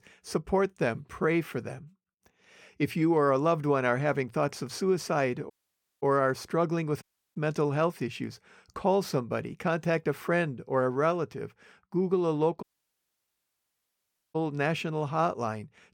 Support them. Pray for them. If you or a loved one are having thoughts of suicide or are struggling with mental health issues, call somebody, contact a friend or a relative, Google a local national hotline,